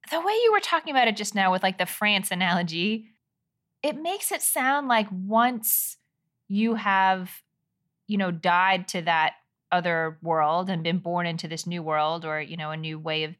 The way you were talking about it just now with like the France analogy, it makes it sound like once you have, you know, died to that other world and been born into this new world or, you know, a new way of,